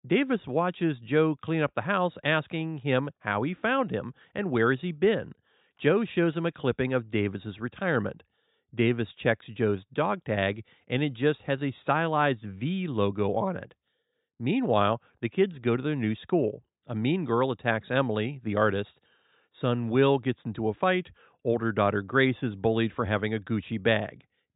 davis watches joe clean up the house asking him how he found him and where has he been joe shows him a clipping of davis's retirement davis checks joe's dog tag and it just has a stylized v logo on it meanwhile the kids go to their new school a mean girl attacks Emily, the artist. Son Will gets into a fight. Older daughter Grace is bullied for having a Gucci bag.